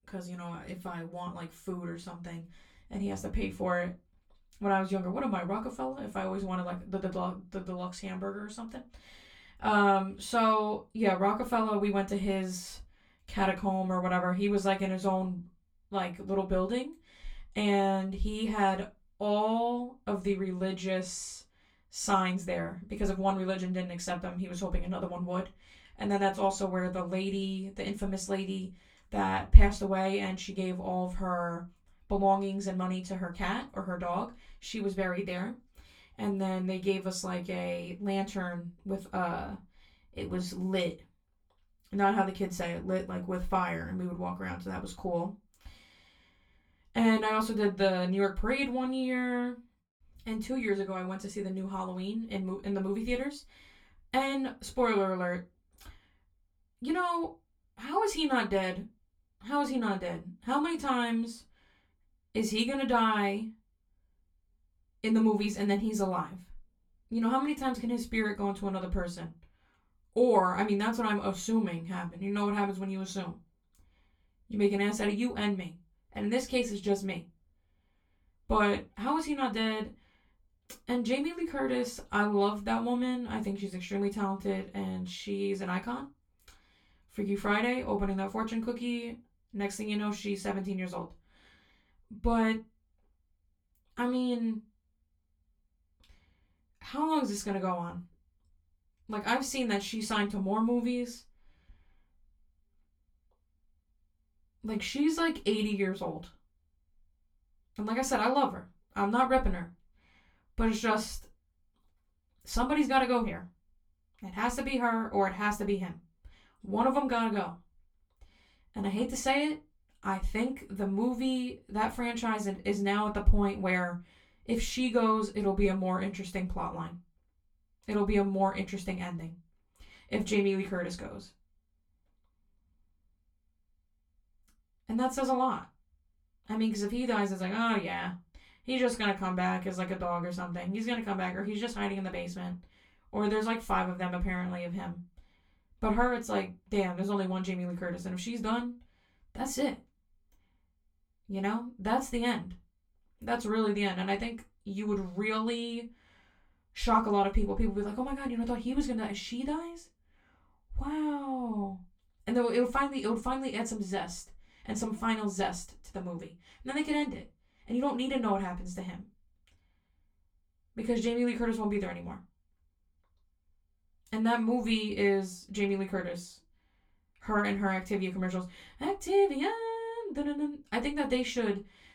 Cause you know if I want like food or something, and he has to pay for it. When I was younger, what am I, Rockefeller? If I always wanted like the the the deluxe hamburger or something. Um. So yeah, Rockefeller. We went to his catacomb or whatever. He was like in his own like little building, and he had all of the religious. Signs there because if one religion didn't accept them, he was hoping another one would. And then that's also where the lady, the infamous lady that passed away, and she gave all of her belongings and money to her cat or her dog, she was buried there. And then they gave us like a lantern with, uh, it was lit, not how the kids say it, lit like with fire, and we would walk around. So that was cool. And I also did the New York parade one year. And two years ago, I went to see the new Halloween in mo- in the movie theaters. And spoiler alert, you know how is he not dead? How is he not dead? How many times is he gonna die in the movies and then he's alive? You know how many times can his spirit go into another person? Or I mean, that's what I'm assuming happened. You know what happens when you assume? You make an ass out of you and me. And in this case, it's just me. But how is he not dead? And Jamie Lee Curtis, I love that woman. I think she's extremely talented and she's an icon. Freaky Friday opening that fortune cookie. Next thing you know, she's 17 years old. But I mean, how long is this going to go on? Like, I've seen that she signed to more movies. Like, she's like 80 years old. And like I said, I love her, I'm not ripping her. But it's just somebody's got to go here. It has to be her or it has to be him. One of them got to go. And I hate to say it, I think the movie, that franchise, is now at the point where if she goes, it'll be a more interesting plot line. It'll be a more interesting ending if Jamie Lee Curtis goes. And that says a lot. I mean, because if he dies, it's like, oh, yeah. He's just gonna come back as like a dog or something. He's gonna come back, or he's just hiding in the basement. Or there's like five of them apparently of him. But her, it's like, damn, there's only one Jamie Lee Curtis. And if she's done, that's it. You know? That's the end. That's really the end. And I think you would really shock a lot of people. People would be like, oh my god, you know, I thought he was gonna die. she dies, wow. And then it would finally it would finally add some zest and some final zest to the movie. And then they could end it and you don't need to know what happens to him because Jamie Lee Curtis won't be there anymore. And that movie is Jamie Lee Curtis her and her Activia commercials. Activia. Dun-dun-dun. I think that they should.